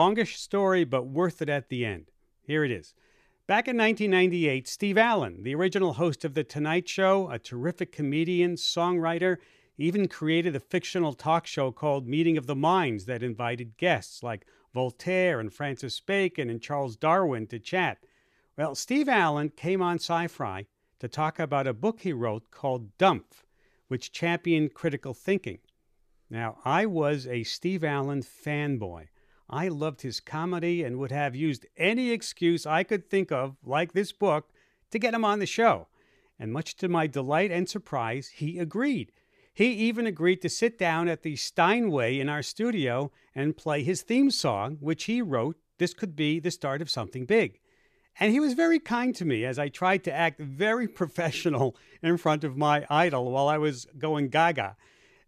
story, but worth it at the end. Here it is. Back in 1998, Steve Allen, the original host of The Tonight Show, a terrific comedian, songwriter, even created a fictional talk show called Meeting of the Minds that invited guests like Voltaire and Francis Bacon and Charles Darwin to chat. Well, Steve Allen came on Sci Fry to talk about a book he wrote called Dumpf, which championed critical thinking. Now, I was a Steve Allen fanboy. I loved his comedy and would have used any excuse I could think of, like this book, to get him on the show. And much to my delight and surprise, he agreed. He even agreed to sit down at the Steinway in our studio and play his theme song, which he wrote This Could Be the Start of Something Big. And he was very kind to me as I tried to act very professional in front of my idol while I was going gaga